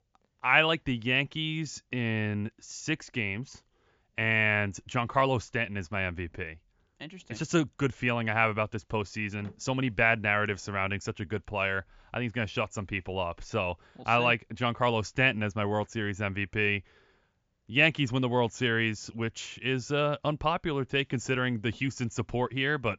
I like the Yankees in six games, and Giancarlo Stanton is my MVP. Interesting. It's just a good feeling I have about this postseason. So many bad narratives surrounding such a good player. I think he's going to shut some people up. So we'll I like Giancarlo Stanton as my World Series MVP. Yankees win the World Series, which is an unpopular take considering the Houston support here, but.